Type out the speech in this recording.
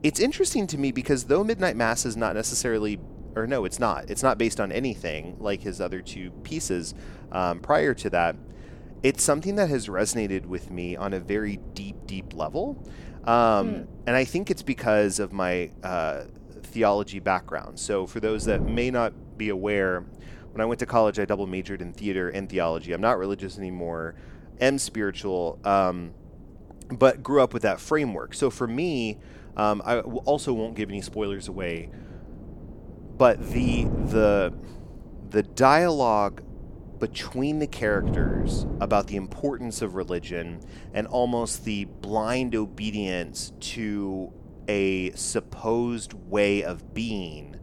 it's interesting to me because though Midnight Mass is not necessarily or no it's not it's not based on anything like his other two pieces um, prior to that, it's something that has resonated with me on a very deep deep level. Um, hmm. And I think it's because of my uh, theology background. So for those that may not be aware, when I went to college I double majored in theater and theology. I'm not religious anymore and spiritual um, but grew up with that framework. So for me, um, I also won't give any spoilers away but the the the dialogue, between the characters about the importance of religion and almost the blind obedience to a supposed way of being